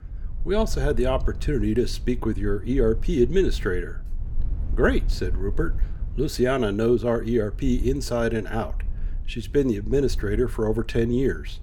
We also had the opportunity to speak with your ERP administrator. Great, said Rupert. Luciana knows our ERP inside and out. She's been the administrator for over ten years.